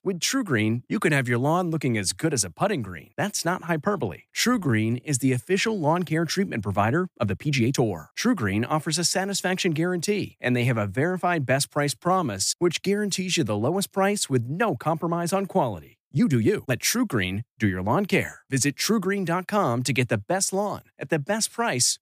With True Green, you can have your lawn looking as good as a putting green. That's not hyperbole. True green is the official lawn care treatment provider of the PGA Tour. True green offers a satisfaction guarantee, and they have a verified best price promise, which guarantees you the lowest price with no compromise on quality. You do you. Let TrueGreen do your lawn care. Visit truegreen.com to get the best lawn at the best price